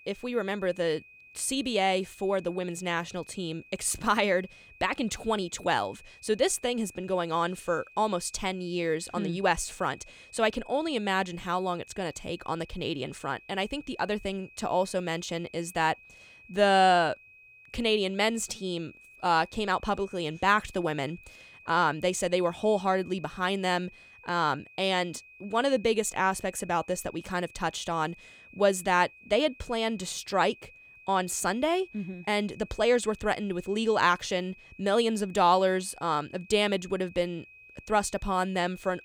if we remember the. CBA for the women's national team expired back in 2012. So, this thing has been going on for almost 10 years on mm. the U.S. front. So, I can only imagine how long it's going to take on the Canadian front. And I think the other thing to also mention is that the Canadian men's team uh, came out publicly and backed the women. Um, they said they were wholeheartedly behind them. Um, and one of the biggest aspects about this that we kind of touched on was that they had planned to strike. On Sunday, mm-hmm. and the players were threatened with legal action. Millions of dollars um, of damage would have been thrust upon them for an